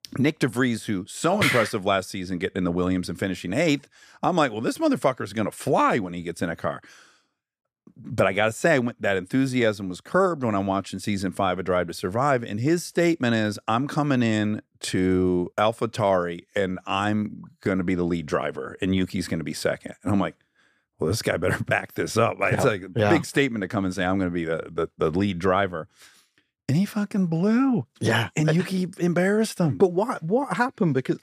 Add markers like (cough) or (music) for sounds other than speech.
Nick DeVries, who so impressive (laughs) last season getting in the Williams and finishing eighth, I'm like, well, this motherfucker is going to fly when he gets in a car. But I got to say, that enthusiasm was curbed when I'm watching season five of Drive to Survive. And his statement is, I'm coming in to Alpha Tari and I'm going to be the lead driver and Yuki's going to be second. And I'm like, well, this guy better back this up. Like, yeah. It's like a yeah. big statement to come and say, I'm going to be the, the the lead driver. And he fucking blew. Yeah. And, and Yuki embarrassed him. But what what happened?